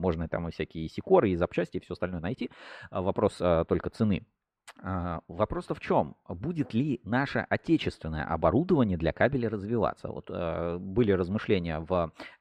можно там всякие и всякие секоры, и запчасти, и все остальное найти. Вопрос только цены. Вопрос-то в чем, будет ли наше отечественное оборудование для кабеля развиваться? Вот э, были размышления э,